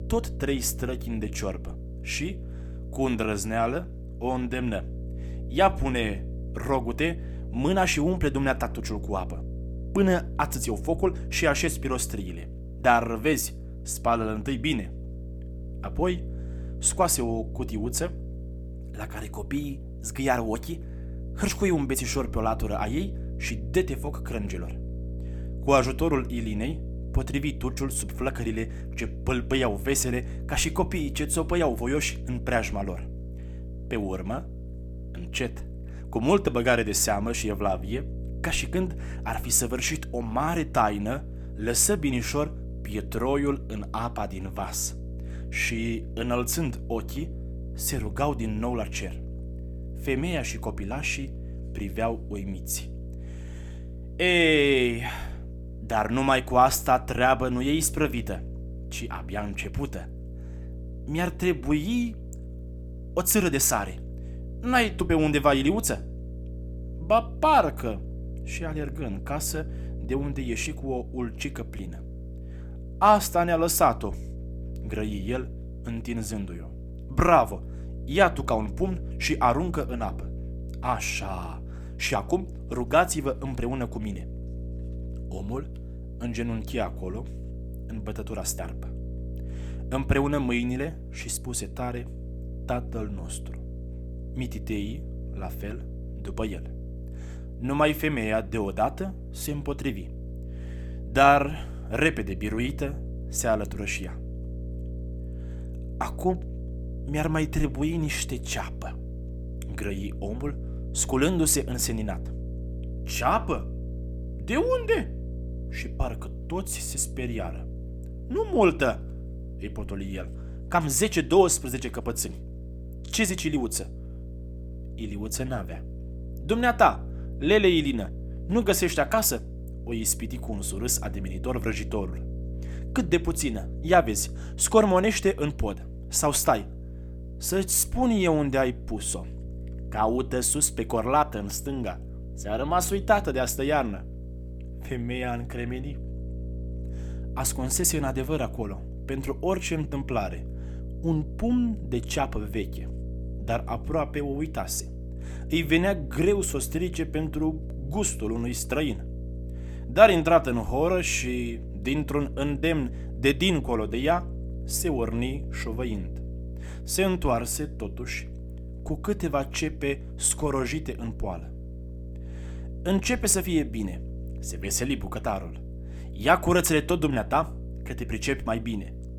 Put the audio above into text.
tot trei străchini de ciorbă și, cu îndrăzneală, o îndemnă. Ia pune, rogute, mâna și umple dumneata tatuciul cu apă, până atâți eu focul și așez pirostriile. Dar vezi, spală-l întâi bine. Apoi scoase o cutiuță la care copiii zgâiară ochii hârșcui un bețișor pe o latură a ei și dete foc crângelor. Cu ajutorul Ilinei, potrivi turciul sub flăcările ce pâlpăiau vesele ca și copiii ce țopăiau voioși în preajma lor. Pe urmă, încet, cu multă băgare de seamă și evlavie, ca și când ar fi săvârșit o mare taină, lăsă binișor pietroiul în apa din vas și, înălțând ochii, se rugau din nou la cer femeia și copilașii priveau uimiți. Ei, dar numai cu asta treabă nu e sprăvită, ci abia începută. Mi-ar trebui o țără de sare. N-ai tu pe undeva, Iliuță? Ba, parcă! Și alergă în casă de unde ieși cu o ulcică plină. Asta ne-a lăsat-o, grăi el, întinzându-i-o. Bravo! ia tu ca un pumn și aruncă în apă. Așa, și acum rugați-vă împreună cu mine. Omul îngenunchia acolo, în bătătura stearpă. Împreună mâinile și spuse tare, tatăl nostru. Mititei, la fel, după el. Numai femeia deodată se împotrivi, dar, repede biruită, se alătură și ea. Acum mi-ar mai trebui niște ceapă, grăi omul, sculându-se înseninat. Ceapă? De unde? Și parcă toți se speriară. Nu multă, îi el, cam 10-12 căpățâni. Ce zici, Iliuță? Iliuță n-avea. Dumneata, Lele Ilină, nu găsești acasă? O ispiti cu un surâs ademenitor vrăjitorul. Cât de puțină, ia vezi, scormonește în pod. Sau stai, să-ți spun eu unde ai pus-o. Caută sus pe corlată în stânga. s a rămas uitată de asta iarnă. Femeia în Ascunsese în adevăr acolo, pentru orice întâmplare, un pumn de ceapă veche, dar aproape o uitase. Îi venea greu să s-o pentru gustul unui străin. Dar intrat în horă și, dintr-un îndemn de dincolo de ea, se orni șovăind. Se întoarse, totuși, cu câteva cepe scorojite în poală. Începe să fie bine. Se veseli bucătarul. Ia curățele tot dumneata, că te pricepi mai bine.